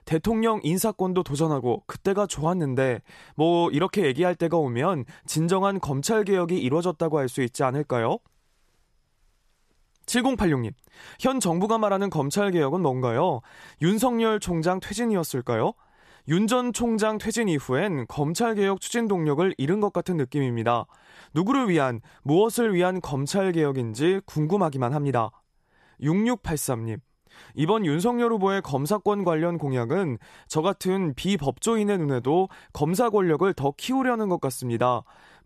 대통령 인사권도 도전하고 그때가 좋았는데 뭐 이렇게 얘기할 때가 오면 진정한 검찰개혁이 이루어졌다고 할수 있지 않을까요? 7086님 현 정부가 말하는 검찰개혁은 뭔가요? 윤석열 총장 퇴진이었을까요? 윤전 총장 퇴진 이후엔 검찰개혁 추진 동력을 잃은 것 같은 느낌입니다. 누구를 위한 무엇을 위한 검찰개혁인지 궁금하기만 합니다. 6683님 이번 윤석열 후보의 검사권 관련 공약은 저 같은 비법조인의 눈에도 검사 권력을 더 키우려는 것 같습니다.